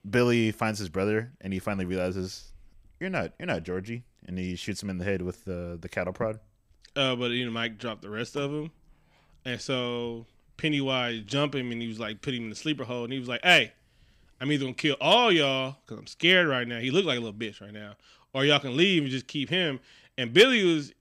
Billy finds his brother, and he finally realizes you're not you're not Georgie, and he shoots him in the head with the the cattle prod. Uh but you know, Mike dropped the rest of them, and so. Pennywise jump him and he was like put him in the sleeper hole and he was like hey I'm either gonna kill all y'all because I'm scared right now he looked like a little bitch right now or y'all can leave and just keep him and Billy was